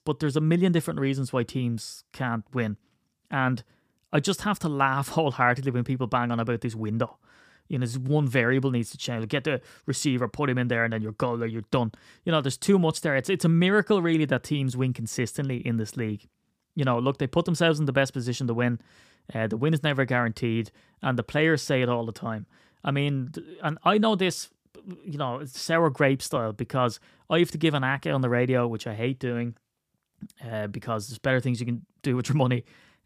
but there's a million different reasons why teams can't win. And I just have to laugh wholeheartedly when people bang on about this window. You know, there's one variable needs to change. Get the receiver, put him in there, and then you're goal or you're done. You know, there's too much there. It's it's a miracle really that teams win consistently in this league. You know, look, they put themselves in the best position to win. Uh, the win is never guaranteed, and the players say it all the time. I mean, and I know this, you know, it's sour grape style, because I have to give an ack on the radio, which I hate doing, uh, because there's better things you can do with your money,